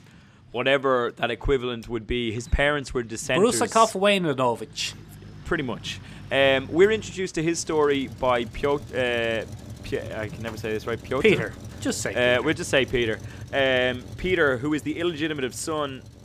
whatever that equivalent would be. His parents were descendants. Bruce Akov Pretty much. Um, we're introduced to his story by Piotr, uh, P- I can never say this right. Piotr. Peter, just say uh, Peter. we'll just say Peter. Um, Peter, who is the illegitimate son,